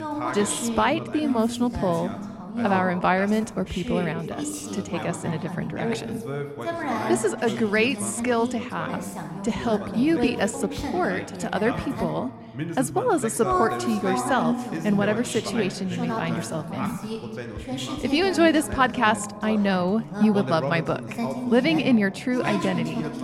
Despite the emotional pull of our environment or people around us to take us in a different direction, this is a great skill to have to help you be a support to other people, as well as a support to yourself in whatever situation you may find yourself in. If you enjoy this podcast, I know you would love my book, Living in Your True Identity.